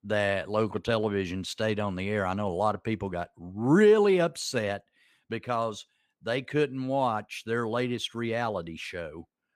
that local television stayed on the air. I know a lot of people got really upset because they couldn't watch their latest reality show